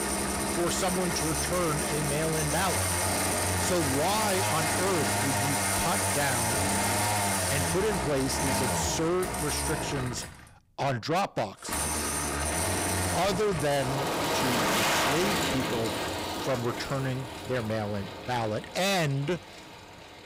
for someone to return a mail in ballot. So, why on earth would you cut down and put in place these absurd restrictions on drop boxes? other than to dissuade people from returning their mail-in ballot and